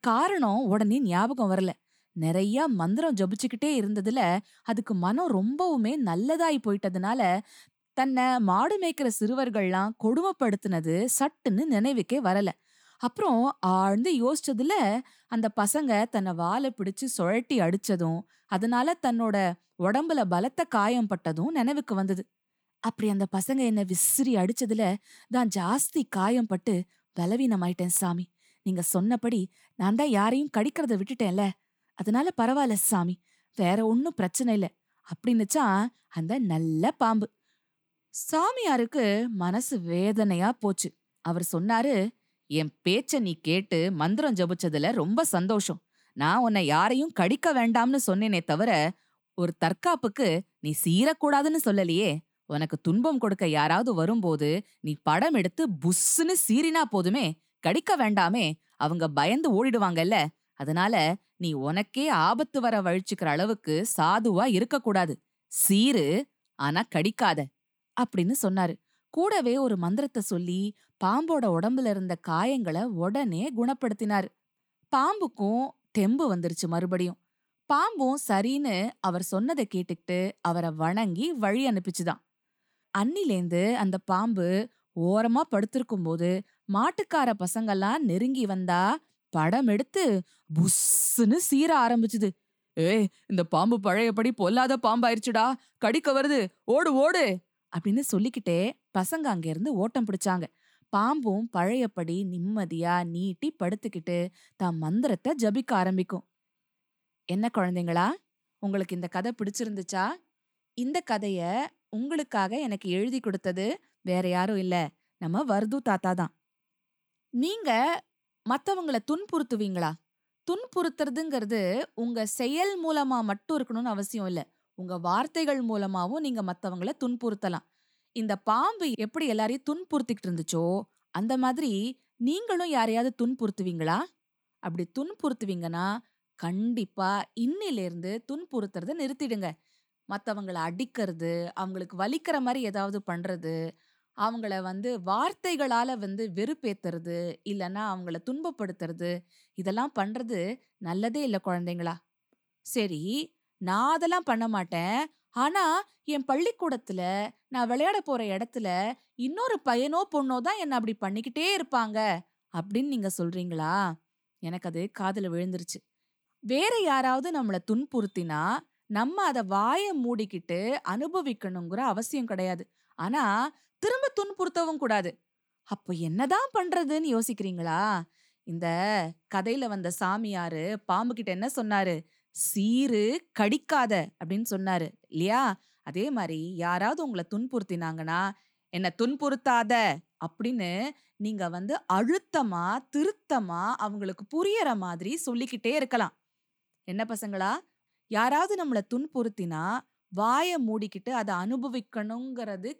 காரணம் உடனே ஞாபகம் வரல நிறைய மந்திரம் ஜபிச்சுக்கிட்டே இருந்ததுல அதுக்கு மனம் ரொம்பவுமே நல்லதாய் போயிட்டதுனால தன்னை மாடு மேய்க்கிற சிறுவர்கள்லாம் எல்லாம் கொடுமைப்படுத்தினது சட்டுன்னு நினைவுக்கே வரல அப்புறம் ஆழ்ந்து யோசிச்சதுல அந்த பசங்க தன்னை வாழை பிடிச்சு சுழட்டி அடிச்சதும் அதனால தன்னோட உடம்புல பலத்த காயம் பட்டதும் நினைவுக்கு வந்தது அப்படி அந்த பசங்க என்ன விசிறி அடிச்சதுல தான் ஜாஸ்தி பட்டு பலவீனமாயிட்டேன் சாமி நீங்க சொன்னபடி நான் தான் யாரையும் கடிக்கிறதை விட்டுட்டேன்ல அதனால பரவாயில்ல சாமி வேற ஒன்னும் பிரச்சனை இல்லை அப்படின்னுச்சா அந்த நல்ல பாம்பு சாமியாருக்கு மனசு வேதனையா போச்சு அவர் சொன்னாரு என் பேச்ச நீ கேட்டு மந்திரம் ஜபிச்சதுல ரொம்ப சந்தோஷம் நான் உன்னை யாரையும் கடிக்க வேண்டாம்னு சொன்னேனே தவிர ஒரு தற்காப்புக்கு நீ சீரக்கூடாதுன்னு சொல்லலையே உனக்கு துன்பம் கொடுக்க யாராவது வரும்போது நீ படம் எடுத்து புஷுன்னு சீரினா போதுமே கடிக்க வேண்டாமே அவங்க பயந்து ஓடிடுவாங்கல்ல அதனால நீ உனக்கே ஆபத்து வர வழிச்சுக்கிற அளவுக்கு சாதுவா இருக்கக்கூடாது சீரு ஆனா கடிக்காத அப்படின்னு சொன்னாரு கூடவே ஒரு மந்திரத்தை சொல்லி பாம்போட உடம்புல இருந்த காயங்களை உடனே குணப்படுத்தினார் பாம்புக்கும் தெம்பு வந்துருச்சு மறுபடியும் பாம்பும் சரின்னு அவர் சொன்னதை கேட்டுக்கிட்டு அவரை வணங்கி வழி அனுப்பிச்சுதான் அன்னிலேந்து அந்த பாம்பு ஓரமாக படுத்திருக்கும் போது மாட்டுக்கார பசங்கள்லாம் நெருங்கி வந்தா படம் எடுத்து புஸ் சீர ஆரம்பிச்சுது ஏய் இந்த பாம்பு பழையப்படி பொல்லாத பாம்பு ஆயிடுச்சுடா கடிக்க வருது ஓடு ஓடு அப்படின்னு சொல்லிக்கிட்டே பசங்க அங்கேருந்து ஓட்டம் பிடிச்சாங்க பாம்பும் பழையப்படி நிம்மதியாக நீட்டி படுத்துக்கிட்டு தம் மந்திரத்தை ஜபிக்க ஆரம்பிக்கும் என்ன குழந்தைங்களா உங்களுக்கு இந்த கதை பிடிச்சிருந்துச்சா இந்த கதையை உங்களுக்காக எனக்கு எழுதி கொடுத்தது வேற யாரும் இல்ல நம்ம தாத்தா தான் நீங்க துன்புறுத்துறதுங்கிறது உங்க செயல் மூலமா மட்டும் இருக்கணும் அவசியம் உங்க வார்த்தைகள் மூலமாவும் நீங்க மற்றவங்களை துன்புறுத்தலாம் இந்த பாம்பு எப்படி எல்லாரையும் துன்புறுத்திட்டு இருந்துச்சோ அந்த மாதிரி நீங்களும் யாரையாவது துன்புறுத்துவீங்களா அப்படி துன்புறுத்துவீங்கன்னா கண்டிப்பா இன்னிலிருந்து துன்புறுத்துறதை நிறுத்திடுங்க மற்றவங்களை அடிக்கிறது அவங்களுக்கு வலிக்கிற மாதிரி ஏதாவது பண்ணுறது அவங்கள வந்து வார்த்தைகளால் வந்து வெறுப்பேற்றுறது இல்லைன்னா அவங்கள துன்பப்படுத்துறது இதெல்லாம் பண்ணுறது நல்லதே இல்லை குழந்தைங்களா சரி நான் அதெல்லாம் பண்ண மாட்டேன் ஆனால் என் பள்ளிக்கூடத்தில் நான் விளையாட போகிற இடத்துல இன்னொரு பையனோ பொண்ணோ தான் என்னை அப்படி பண்ணிக்கிட்டே இருப்பாங்க அப்படின்னு நீங்கள் சொல்கிறீங்களா எனக்கு அது காதில் விழுந்துருச்சு வேறு யாராவது நம்மளை துன்புறுத்தினா நம்ம அத வாய மூடிக்கிட்டு அனுபவிக்கணுங்கிற அவசியம் கிடையாது ஆனா திரும்ப துன்புறுத்தவும் கூடாது அப்ப என்னதான் பண்றதுன்னு யோசிக்கிறீங்களா இந்த கதையில வந்த சாமியாரு பாம்பு என்ன சொன்னாரு சீறு கடிக்காத அப்படின்னு சொன்னாரு இல்லையா அதே மாதிரி யாராவது உங்களை துன்புறுத்தினாங்கன்னா என்ன துன்புறுத்தாத அப்படின்னு நீங்க வந்து அழுத்தமா திருத்தமா அவங்களுக்கு புரியற மாதிரி சொல்லிக்கிட்டே இருக்கலாம் என்ன பசங்களா யாராவது நம்மளை துன்புறுத்தினா வாயை மூடிக்கிட்டு அதை அனுபவிக்கணுங்கிறது